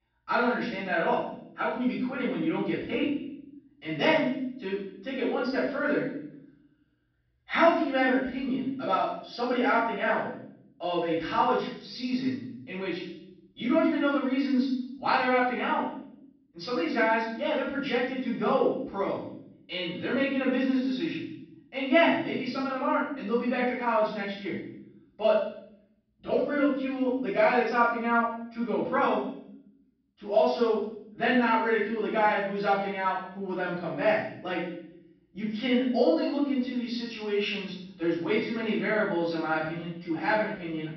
I don't understand that at all. How can you be quitting when you don't get paid? And then to take it one step further, how can you have an opinion about somebody opting out of a college season in which you don't even know the reasons why they're opting out? And some of these guys, yeah, they're projected to go pro and they're making a business decision. And yeah, maybe some of them aren't and they'll be back to college next year. But don't ridicule the guy that's opting out. To go pro, to also then not ridicule the guy who's opting out who will then come back. Like, you can only look into these situations. There's way too many variables, in my opinion, to have an opinion